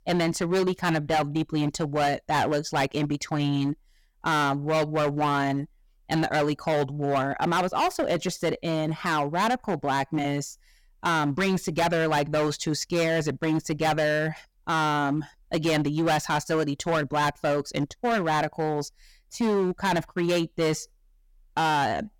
and then to really kind of delve deeply into what that looks like in between um, World War one and the early Cold War. Um, I was also interested in how radical blackness um, brings together like those two scares. It brings together, um, again, the US hostility toward black folks and toward radicals to kind of create this